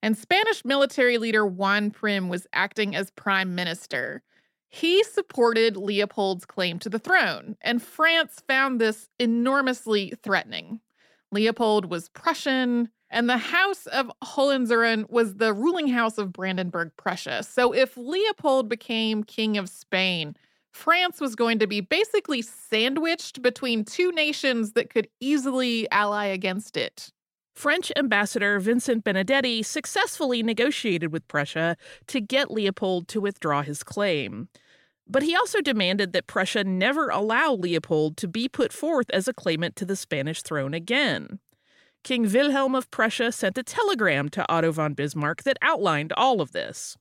and Spanish military leader Juan Prim was acting as prime minister. He supported Leopold's claim to the throne, and France found this enormously threatening. Leopold was Prussian, and the House of Hohenzollern was the ruling house of Brandenburg-Prussia. So if Leopold became king of Spain, France was going to be basically sandwiched between two nations that could easily ally against it. French ambassador Vincent Benedetti successfully negotiated with Prussia to get Leopold to withdraw his claim. But he also demanded that Prussia never allow Leopold to be put forth as a claimant to the Spanish throne again. King Wilhelm of Prussia sent a telegram to Otto von Bismarck that outlined all of this.